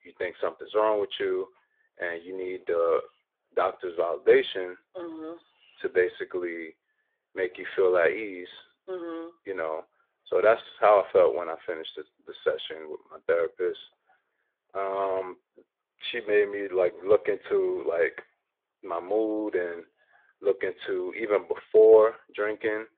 you think something's wrong with you, and you need the doctor's validation mm-hmm. to basically make you feel at ease. Mm-hmm. You know, so that's how I felt when I finished the this, this session with my therapist. Um, she made me like look into like my mood and look into even before drinking.